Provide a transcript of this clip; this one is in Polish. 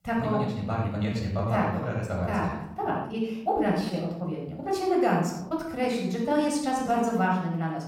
tak? Niekoniecznie bar, niekoniecznie papa, tak, ale dobra restauracja. Tak, tak. I ubrać się odpowiednio, ubrać się elegancko, podkreślić, że to jest czas bardzo ważny dla nas,